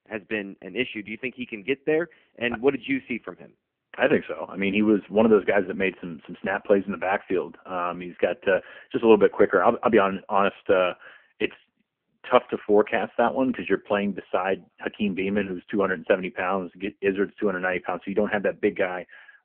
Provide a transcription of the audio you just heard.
has been an issue. Do you think he can get there? And what did you see from him? I think so. I mean, he was one of those guys that made some some snap plays in the backfield. Um He's got uh, just a little bit quicker. I'll, I'll be on honest. Uh, it's tough to forecast that one because you're playing beside Hakeem Beeman, who's 270 pounds. G- Izard's 290 pounds, so you don't have that big guy.